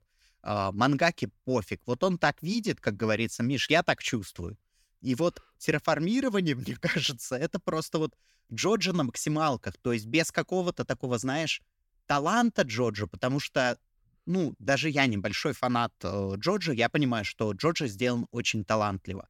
э, мангаки пофиг. Вот он так видит, как говорится, Миш. Я так чувствую. И вот терраформирование, мне кажется, это просто вот джоджа на максималках, то есть без какого-то такого, знаешь, таланта джоджа потому что, ну, даже я небольшой фанат э, Джоджи, я понимаю, что Джоджи сделан очень талантливо,